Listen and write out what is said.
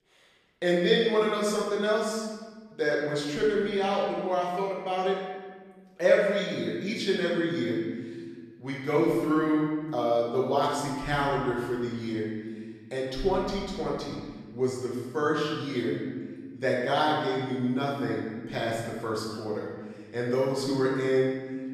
And then you want to know something else that was tripping me out? The more I thought about it, every year, each and every year, we go through uh, the Wapsi calendar for the year, and 2020 was the first year. That God gave me nothing past the first quarter, and those who are in